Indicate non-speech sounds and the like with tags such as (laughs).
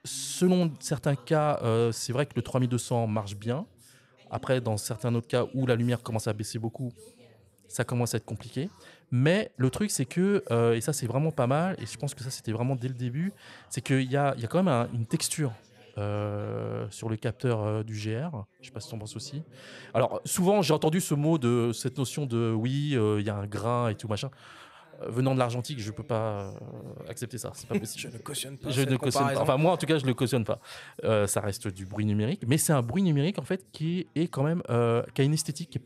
selon certains cas euh, c'est vrai que le 3200 marche bien après dans certains autres cas où la lumière commence à baisser beaucoup, ça commence à être compliqué. Mais le truc, c'est que, euh, et ça, c'est vraiment pas mal, et je pense que ça, c'était vraiment dès le début, c'est qu'il y a, y a quand même un, une texture euh, sur le capteur euh, du GR. Je ne sais pas si tu en penses aussi. Alors, souvent, j'ai entendu ce mot de cette notion de oui, il euh, y a un grain et tout, machin. Euh, venant de l'Argentique, je ne peux pas euh, accepter ça. C'est pas (laughs) je ne, cautionne pas, je cette ne cautionne pas. Enfin, moi, en tout cas, je ne le cautionne pas. Euh, ça reste du bruit numérique. Mais c'est un bruit numérique, en fait, qui est quand même, euh, qui a une esthétique qui